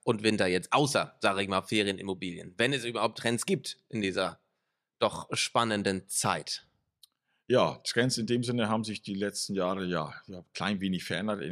und Winter jetzt, außer, sage ich mal, Ferienimmobilien? Wenn es überhaupt Trends gibt in dieser doch spannenden Zeit? Ja, Trends in dem Sinne haben sich die letzten Jahre ja klein wenig verändert in